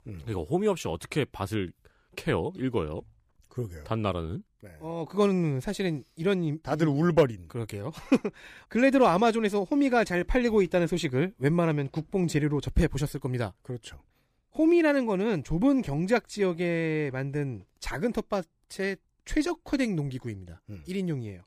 음. 그러니 호미 없이 어떻게 밭을 캐요, 읽어요? 그러게요. 단 나라는? 네. 어, 그거는 사실은 이런. 다들 음, 울버린. 그러게요. 글래드로 아마존에서 호미가 잘 팔리고 있다는 소식을 웬만하면 국뽕 재료로 접해보셨을 겁니다. 그렇죠. 호미라는 거는 좁은 경작 지역에 만든 작은 텃밭의 최적화된 농기구입니다. 음. 1인용이에요.